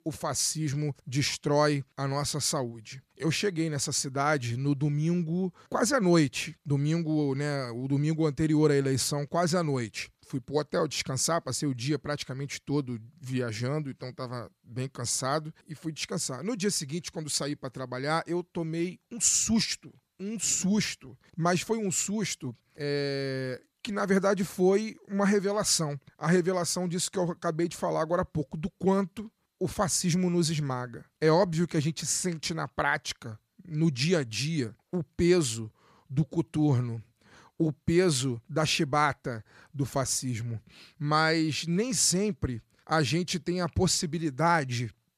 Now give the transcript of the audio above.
o fascismo destrói a nossa saúde. Eu cheguei nessa cidade no domingo quase à noite, domingo né? o domingo anterior à eleição quase à noite. Fui para o hotel descansar passei o dia praticamente todo viajando, então estava bem cansado e fui descansar. No dia seguinte, quando saí para trabalhar, eu tomei um susto, um susto, mas foi um susto. É... Que na verdade foi uma revelação. A revelação disso que eu acabei de falar agora há pouco, do quanto o fascismo nos esmaga. É óbvio que a gente sente na prática, no dia a dia, o peso do coturno, o peso da chibata do fascismo. Mas nem sempre a gente tem a possibilidade